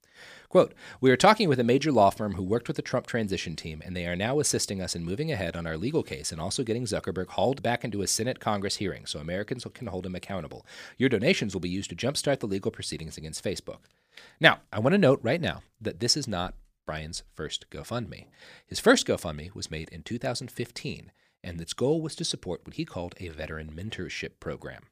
Quote, We are talking with a major law firm who worked with the Trump transition team, and they are now assisting us in moving ahead on our legal case and also getting Zuckerberg hauled back into a Senate Congress hearing so Americans can hold him accountable. Your donations will be used to jumpstart the legal proceedings against Facebook. Now, I want to note right now that this is not Brian's first GoFundMe. His first GoFundMe was made in 2015 and its goal was to support what he called a veteran mentorship program.